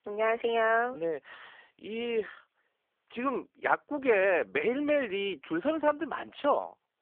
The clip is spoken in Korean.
네, 이 지금 약국에 매일매일 이줄 서는 사람들 많죠.